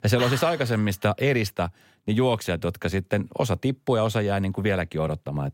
Ja siellä on siis aikaisemmista eristä juoksijat, jotka sitten osa tippuu ja osa jää niin kuin vieläkin odottamaan,